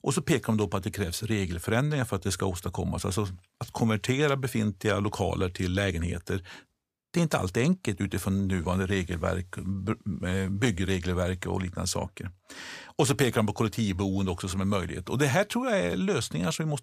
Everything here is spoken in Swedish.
och så pekar de då på att det krävs regelförändringar för att det ska åstadkommas. Alltså att konvertera befintliga lokaler till lägenheter. Det är inte alltid enkelt utifrån nuvarande regelverk och liknande saker. Och så pekar de på kollektivboende också som en möjlighet och det här tror jag är lösningar som vi